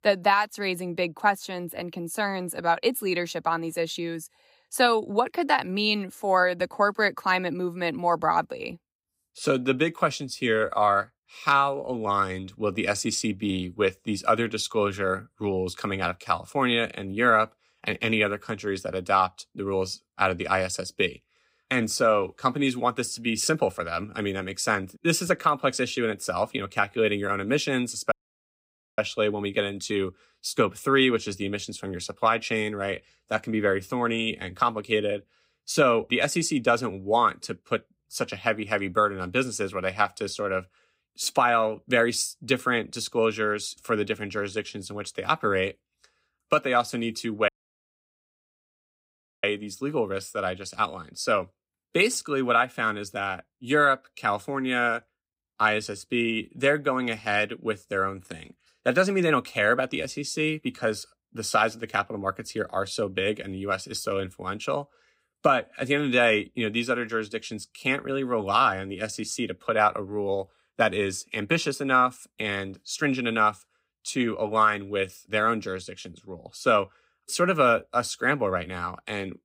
that that's raising big questions and concerns about its leadership on these issues. So, what could that mean for the corporate climate movement more broadly? So, the big questions here are how aligned will the SEC be with these other disclosure rules coming out of California and Europe? And any other countries that adopt the rules out of the ISSB. And so companies want this to be simple for them. I mean, that makes sense. This is a complex issue in itself, you know, calculating your own emissions, especially when we get into scope three, which is the emissions from your supply chain, right? That can be very thorny and complicated. So the SEC doesn't want to put such a heavy, heavy burden on businesses where they have to sort of file very different disclosures for the different jurisdictions in which they operate but they also need to weigh these legal risks that I just outlined. So, basically what I found is that Europe, California, ISSB, they're going ahead with their own thing. That doesn't mean they don't care about the SEC because the size of the capital markets here are so big and the US is so influential, but at the end of the day, you know, these other jurisdictions can't really rely on the SEC to put out a rule that is ambitious enough and stringent enough to align with their own jurisdictions' rule. So, it's sort of a, a scramble right now and